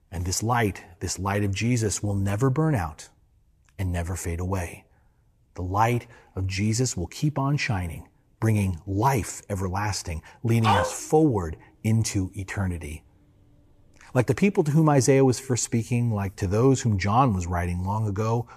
and this light this light of Jesus will never burn out and never fade away the light of Jesus will keep on shining bringing life everlasting leading us forward into eternity like the people to whom Isaiah was first speaking like to those whom John was writing long ago